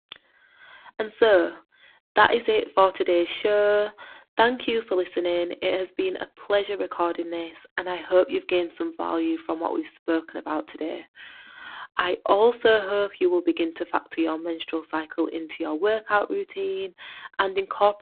And so that is it for today's show. Thank you for listening. It has been a pleasure recording this and I hope you've gained some value from what we've spoken about today. I also hope you will begin to factor your menstrual cycle into your workout routine and